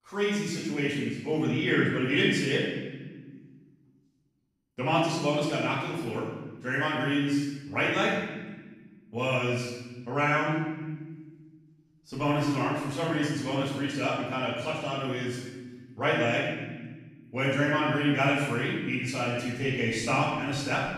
crazy situations over the years, but if you didn't see it, DeMonte Sabonis got knocked to the floor. Draymond Green's right leg was around. Sabonis' arms. For some reason, Sabonis reached up and kind of clutched onto his right leg. When Draymond Green got it free, he decided to take a stomp and a step